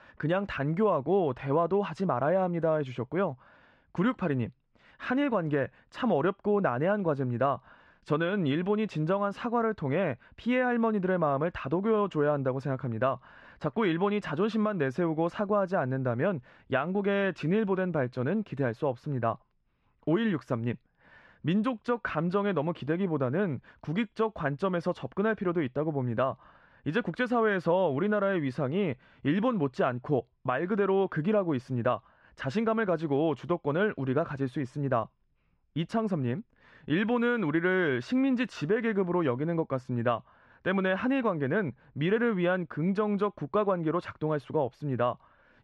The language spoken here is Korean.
그냥 단교하고 대화도 하지 말아야 합니다. 해주셨고요. 9682님. 한일 관계. 참 어렵고 난해한 과제입니다. 저는 일본이 진정한 사과를 통해 피해 할머니들의 마음을 다독여줘야 한다고 생각합니다. 자꾸 일본이 자존심만 내세우고 사과하지 않는다면 양국의 진일보된 발전은 기대할 수 없습니다. 5163님. 민족적 감정에 너무 기대기보다는 국익적 관점에서 접근할 필요도 있다고 봅니다. 이제 국제사회에서 우리나라의 위상이 일본 못지않고 말 그대로 극일하고 있습니다. 자신감을 가지고 주도권을 우리가 가질 수 있습니다. 이창섭님, 일본은 우리를 식민지 지배계급으로 여기는 것 같습니다. 때문에 한일관계는 미래를 위한 긍정적 국가관계로 작동할 수가 없습니다.